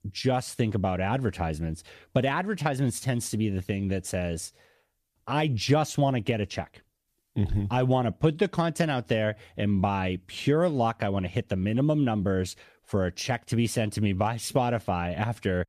just think about advertisements but advertisements tends to be the thing that says I just want to get a check. Mm-hmm. I want to put the content out there, and by pure luck, I want to hit the minimum numbers for a check to be sent to me by Spotify. After